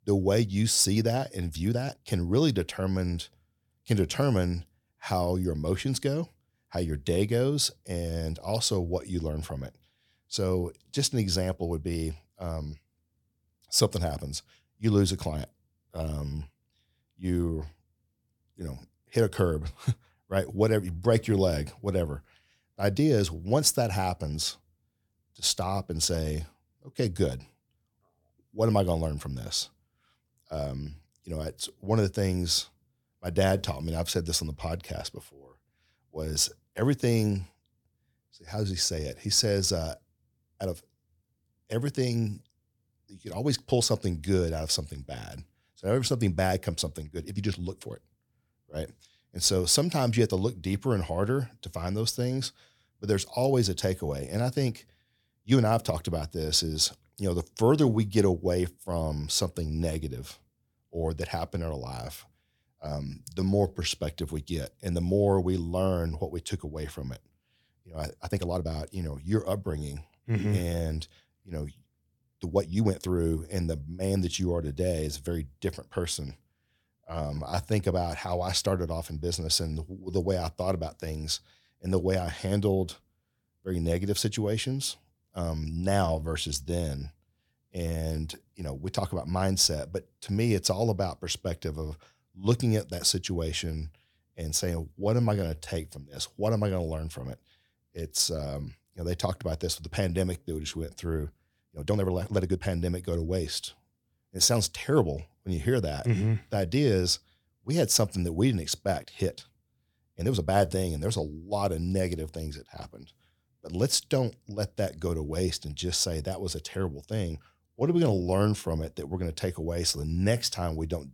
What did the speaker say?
the way you see that and view that can really determine can determine how your emotions go how your day goes and also what you learn from it so just an example would be um, something happens you lose a client um, you, you know hit a curb right whatever you break your leg whatever the idea is once that happens to stop and say okay good what am i going to learn from this um, you know it's one of the things my dad taught me and i've said this on the podcast before was everything see, how does he say it he says uh, out of everything you can always pull something good out of something bad so out of something bad comes something good if you just look for it right and so sometimes you have to look deeper and harder to find those things but there's always a takeaway and i think you and i've talked about this is you know the further we get away from something negative or that happened in our life um, the more perspective we get and the more we learn what we took away from it you know I, I think a lot about you know your upbringing mm-hmm. and you know the what you went through and the man that you are today is a very different person. Um, I think about how I started off in business and the, the way I thought about things and the way I handled very negative situations um, now versus then and you know we talk about mindset but to me it's all about perspective of looking at that situation and saying what am i going to take from this what am i going to learn from it it's um you know they talked about this with the pandemic that we just went through you know don't ever let a good pandemic go to waste it sounds terrible when you hear that mm-hmm. the idea is we had something that we didn't expect hit and it was a bad thing and there's a lot of negative things that happened but let's don't let that go to waste and just say that was a terrible thing what are we going to learn from it that we're going to take away so the next time we don't